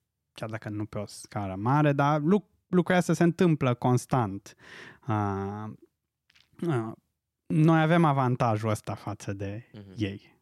chiar dacă nu pe o scară mare, dar lucrurile se întâmplă constant. Noi avem avantajul ăsta față de uh-huh. ei.